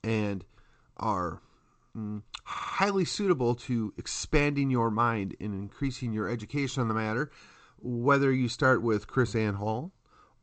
and are mm, highly suitable to expanding your mind and increasing your education on the matter. Whether you start with Chris Ann Hall